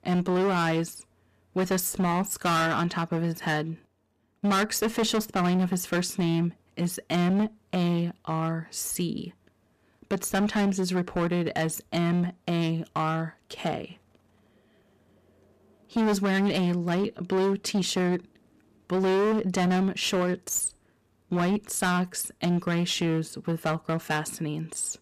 and blue eyes with a small scar on top of his head. Mark's official spelling of his first name is M A R C, but sometimes is reported as M A R K. He was wearing a light blue t shirt, blue denim shorts, White socks and gray shoes with velcro fastenings.